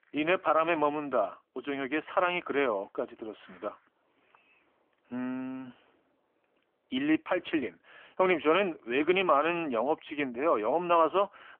리네 바람에 머문다 오정혁의 사랑이 그래요까지 들었습니다. 음. 1287님. 형님, 저는 외근이 많은 영업직인데요. 영업 나가서